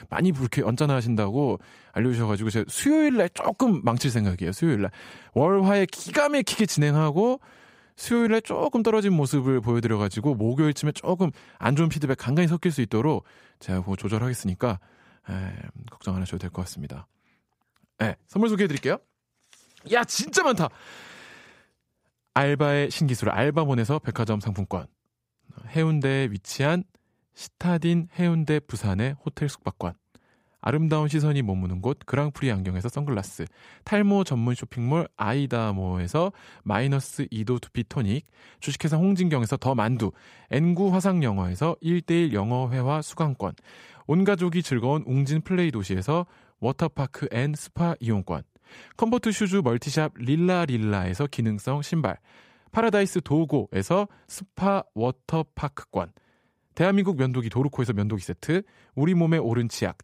많이 불쾌게언짢 하신다고 알려주셔가지고 제가 수요일날 조금 망칠 생각이에요 수요일날 월화에 기가 막히게 진행하고 수요일날 조금 떨어진 모습을 보여드려가지고 목요일쯤에 조금 안좋은 피드백 간간히 섞일 수 있도록 제가 조절하겠으니까 에이, 걱정 안하셔도 될것 같습니다 에이, 선물 소개해드릴게요 야 진짜 많다 알바의 신기술, 알바몬에서 백화점 상품권. 해운대에 위치한 스타딘 해운대 부산의 호텔 숙박권. 아름다운 시선이 머무는 곳, 그랑프리 안경에서 선글라스. 탈모 전문 쇼핑몰 아이다모에서 마이너스 2도 두피 토닉. 주식회사 홍진경에서 더 만두. n 구 화상 영어에서 1대1 영어회화 수강권. 온 가족이 즐거운 웅진 플레이 도시에서 워터파크 앤 스파 이용권. 컴포트 슈즈 멀티샵 릴라 릴라에서 기능성 신발 파라다이스 도고에서 스파 워터파크권 대한민국 면도기 도르코에서 면도기 세트 우리 몸의 오른치 약